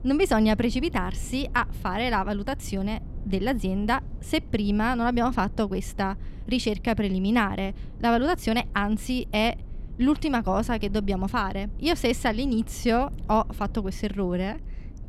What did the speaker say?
Non bisogna precipitarsi a fare la valutazione dell'azienda se prima non abbiamo fatto questa ricerca preliminare. La valutazione anzi è l'ultima cosa che dobbiamo fare. Io stessa all'inizio ho fatto questo errore